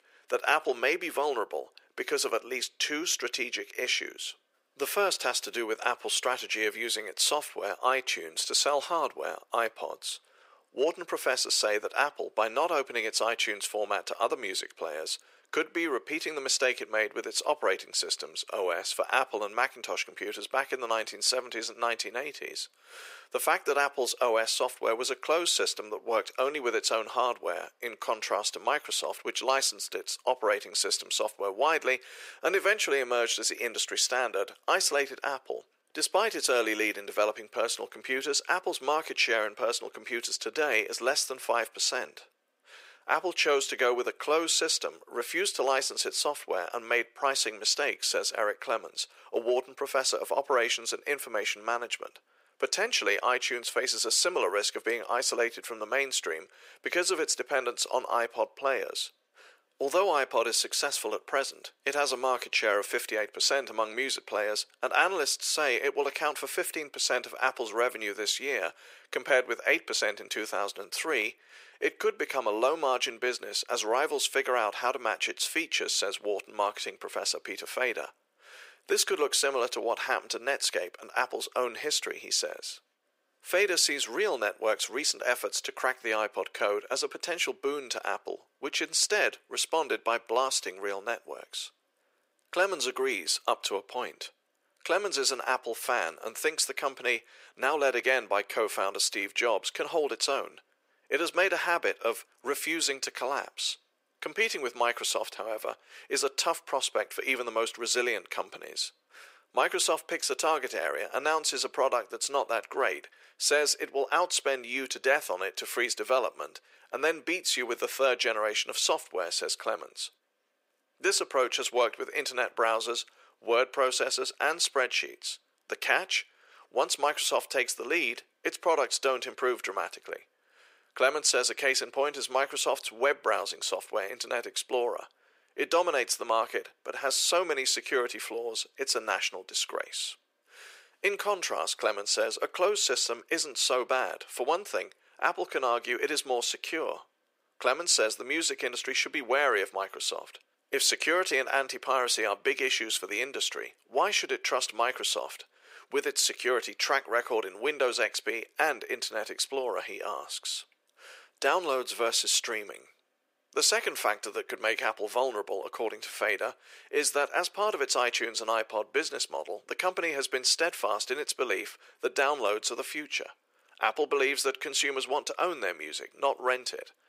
that Apple may be vulnerable because of at least two strategic issues. The first has to do with Apple's strategy of using its software, iTunes, to sell hardware, iPods. Wharton professors say that Apple, by not opening its iTunes format to other music players, could be repeating the mistake it made with its operating systems OS for Apple and Macintosh computers back in the 1970s and 1980s the fact that Apple's OS software was a closed system that worked only with its own hardware in contrast to Microsoft which licensed its operating system software widely and eventually emerged as the industry standard isolated Apple despite its early lead in developing personal computers Apple's market share in personal computers today is less than 5% Apple chose to go with a closed system, refused to license its software, and made pricing mistakes, says Eric Clemens, a Wharton Professor of Operations and Information Management. Potentially, iTunes faces a similar risk of being isolated from the mainstream because of its dependence on iPod players. Although iPod is successful at present, it has a market share of 58% among music players, and analysts say it will account for 15% of Apple's revenue this year, compared with 8% in 2003. It could become a low margin business as rivals figure out how to match its features, says Wharton marketing professor Peter Fader. This could look similar to what happened to Netscape and Apple's own history, he says. Fader sees Real Networks' recent efforts to crack the iPod code as a potential boon to Apple, which instead responded by blasting Real Networks. Clemens agrees, up to a point. Clemens is an Apple fan and thinks the company, now led again by co-founder Steve Jobs, can hold its own. It has made a habit of refusing to collapse. Competing with Microsoft, however, is a tough prospect for even the most resilient companies. Microsoft picks a target area, announces a product that's not that great, Says it will outspend you to death on it to freeze development, and then beats you with the third generation of software, says Clements. This approach has worked with internet browsers, word processors, and spreadsheets. The catch? Once Microsoft takes the lead, its products don't improve dramatically. Clements says a case in point is Microsoft's web browsing software, Internet Explorer. It dominates the market, but has so many security flaws, it's a national disgrace. In contrast, Clemens says, a closed system isn't so bad. For one thing, Apple can argue it is more secure. Clemens says the music industry should be wary of Microsoft. If security and anti piracy are big issues for the industry, why should it trust Microsoft with its security track record in Windows XP and Internet Explorer? He asks. Downloads versus streaming. The second factor that could make Apple vulnerable, according to Fader, is that as part of its iTunes and iPod business model, the company has been steadfast in its belief that downloads are the future. Apple believes that consumers want to own their music, not rent it.